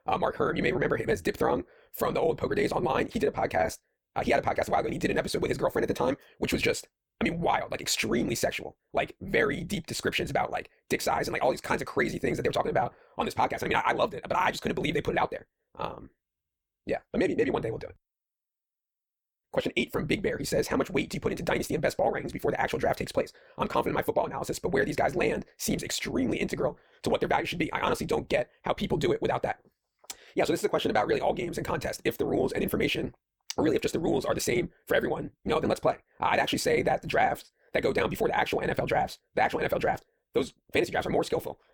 uh, Mark Herm, you may remember him as Dipthrong from the old poker days online. He did a podcast. Uh, he had a podcast a while ago and he did an episode with his girlfriend at the time, which was just i mean wild like extremely sexual like very deep descriptions about like dick size and like all these kinds of crazy things that they were talking about on this podcast and i mean i, I loved it but i just couldn't believe they put it out there um, yeah but maybe maybe one day we'll do it question eight from big bear he says how much weight do you put into dynasty and best ball rankings before the actual draft takes place I'm confident in my football analysis, but where these guys land seems extremely integral to what their value should be. I honestly don't get how people do it without that. Yeah, so this is a question about really all games and contests. If the rules and information, or really if just the rules are the same for everyone, you know, then let's play. I'd actually say that the drafts that go down before the actual NFL drafts, the actual NFL draft, those fantasy drafts are more skillful.